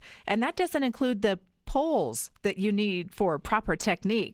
and that doesn't include the poles that you need for proper